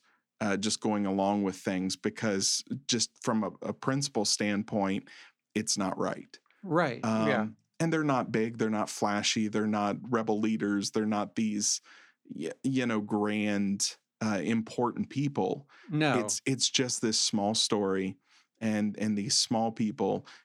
just going along with things because just from a, a principle standpoint, it's not right. Right. Um, yeah. And they're not big. They're not flashy. They're not rebel leaders. They're not these, you know, grand, uh, important people. No. It's it's just this small story, and and these small people